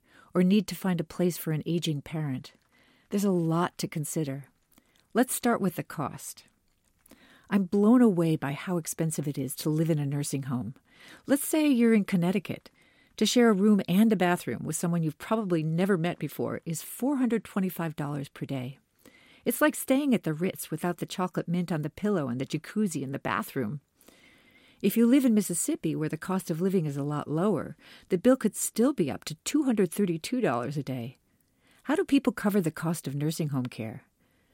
or need to find a place for an aging parent. There's a lot to consider. Let's start with the cost. I'm blown away by how expensive it is to live in a nursing home. Let's say you're in Connecticut. To share a room and a bathroom with someone you've probably never met before is $425 per day. It's like staying at the Ritz without the chocolate mint on the pillow and the jacuzzi in the bathroom. If you live in Mississippi where the cost of living is a lot lower, the bill could still be up to two hundred thirty two dollars a day. How do people cover the cost of nursing home care?